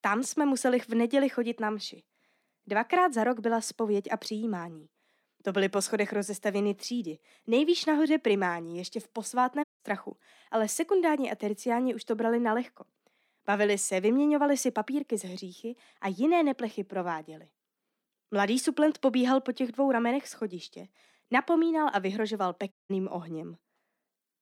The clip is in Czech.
Tam jsme museli v neděli chodit na mši. Dvakrát za rok byla spověď a přijímání. To byly po schodech rozestavěny třídy. Nejvýš nahoře primání, ještě v posvátném strachu. Ale sekundární a terciáni už to brali na lehko, Bavili se, vyměňovali si papírky z hříchy a jiné neplechy prováděli. Mladý suplent pobíhal po těch dvou ramenech schodiště, napomínal a vyhrožoval pekelným ohněm.